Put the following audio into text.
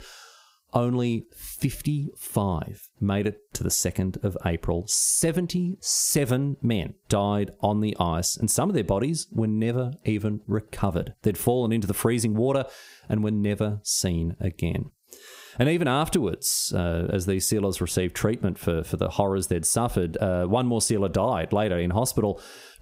only 55. Made it to the 2nd of April. 77 men died on the ice and some of their bodies were never even recovered. They'd fallen into the freezing water and were never seen again. And even afterwards, uh, as these sealers received treatment for, for the horrors they'd suffered, uh, one more sealer died later in hospital,